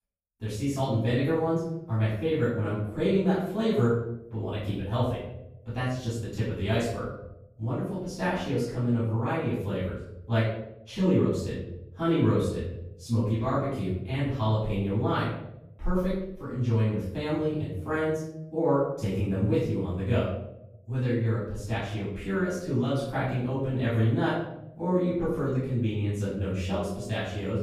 Their sea salt and vinegar ones are my favorite when I'm craving that flavor, but want to keep it healthy. But that's just the tip of the iceberg. Wonderful pistachios come in a variety of flavors. Like chili roasted, honey roasted, smoky barbecue, and jalapeno lime, perfect for enjoying with family and friends or taking them with you on the go. Whether you're a pistachio purist who loves cracking open every nut or you prefer the convenience of no shells pistachios,